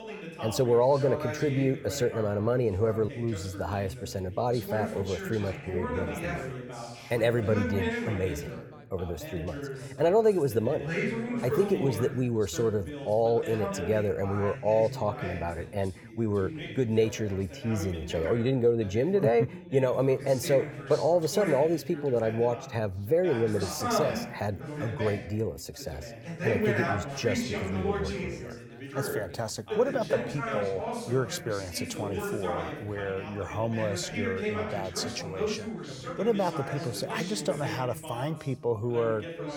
And so we're all going to contribute a certain amount of money, and whoever loses the highest percent of body fat over a three month period wins the money. And everybody did amazing over those three months. And I don't think it was the money. I think it was that we were sort of all in it together and we were all talking about it and we were good naturedly teasing each other. Oh, you didn't go to the gym today? you know, I mean, and so, but all of a sudden, all these people that I'd watched have very limited success, had a great deal of success. And I think it was just because we were working together that's fantastic. what about the people your experience at 24 where you're homeless, you're in a bad situation? what about the people who say, i just don't know how to find people who are